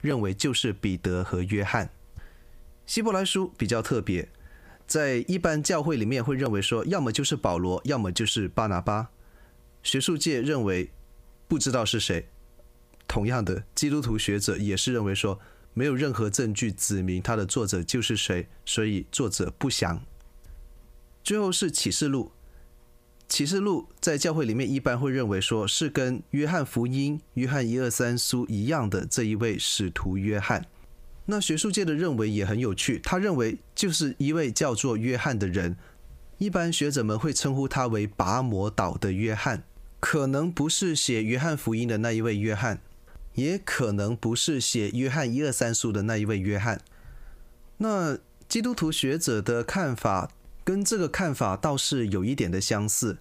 认为就是彼得和约翰。希伯来书比较特别，在一般教会里面会认为说，要么就是保罗，要么就是巴拿巴。学术界认为不知道是谁。同样的，基督徒学者也是认为说。没有任何证据指明他的作者就是谁，所以作者不详。最后是启示录，启示录在教会里面一般会认为说是跟约翰福音、约翰一二三书一样的这一位使徒约翰。那学术界的认为也很有趣，他认为就是一位叫做约翰的人，一般学者们会称呼他为拔魔岛的约翰，可能不是写约翰福音的那一位约翰。也可能不是写《约翰一二三书》的那一位约翰。那基督徒学者的看法跟这个看法倒是有一点的相似